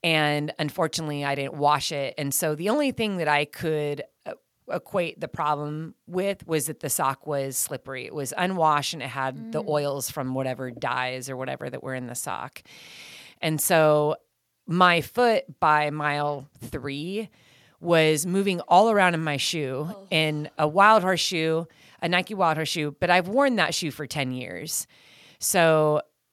and unfortunately i didn't wash it and so the only thing that i could uh, equate the problem with was that the sock was slippery it was unwashed and it had mm-hmm. the oils from whatever dyes or whatever that were in the sock and so my foot by mile three was moving all around in my shoe oh. in a wild horse shoe, a Nike wild horse shoe. But I've worn that shoe for 10 years, so